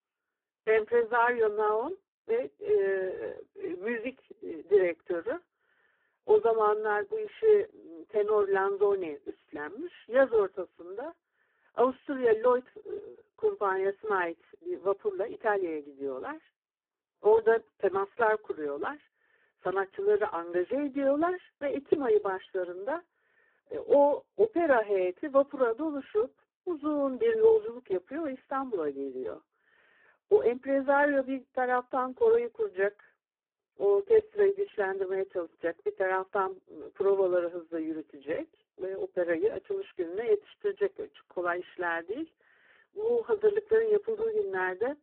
Empresario Naum ve e, e, müzik direktörü, o zamanlar bu işi tenor Lanzoni üstlenmiş. Yaz ortasında Avusturya Lloyd Kumpanyası'na ait bir vapurla İtalya'ya gidiyorlar. Orada temaslar kuruyorlar, sanatçıları angaje ediyorlar ve Ekim ayı başlarında e, o opera heyeti vapura doluşup uzun bir yolculuk yapıyor ve İstanbul'a geliyor. O empresaryo bir taraftan koroyu kuracak, orkestrayı güçlendirmeye çalışacak. Bir taraftan provaları hızla yürütecek ve operayı açılış gününe yetiştirecek. Çok kolay işler değil. Bu hazırlıkların yapıldığı günlerde